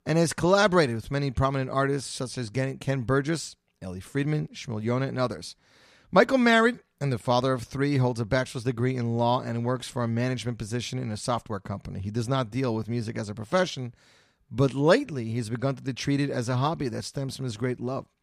and has collaborated with many prominent artists such as Ken Burgess, Ellie Friedman, Shmuel Yona, and others. Michael married... And the father of three holds a bachelor's degree in law and works for a management position in a software company. He does not deal with music as a profession, but lately he's begun to be treat it as a hobby that stems from his great love.